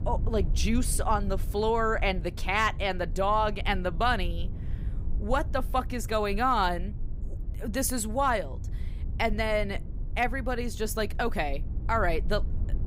like juice on the floor and the cat and the dog and the bunny what the fuck is going on this is wild and then everybody's just like okay all right the